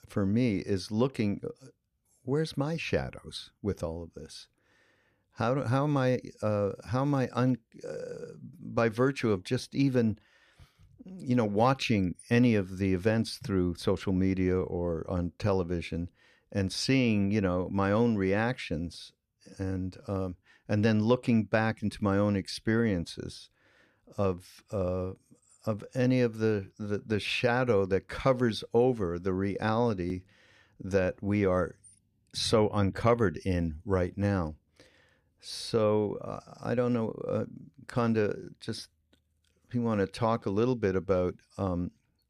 for me is looking where's my shadows with all of this how, do, how am i, uh, how am I un, uh, by virtue of just even you know watching any of the events through social media or on television and seeing you know my own reactions and, um, and then looking back into my own experiences of, uh, of any of the, the, the shadow that covers over the reality that we are so uncovered in right now. So uh, I don't know, uh, Kanda, just if you want to talk a little bit about um,